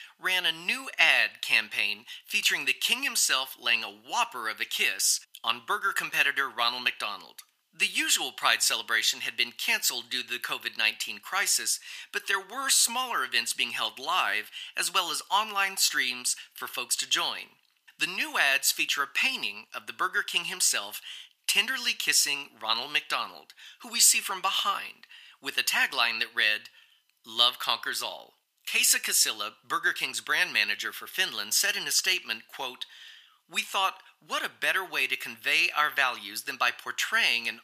ran a new ad campaign featuring the king himself laying a whopper of a kiss on burger competitor Ronald McDonald. The usual Pride celebration had been canceled due to the COVID 19 crisis, but there were smaller events being held live as well as online streams for folks to join. The new ads feature a painting of the Burger King himself tenderly kissing Ronald McDonald, who we see from behind, with a tagline that read, Love conquers all. Kesa Kasila, Burger King's brand manager for Finland, said in a statement quote, We thought, what a better way to convey our values than by portraying an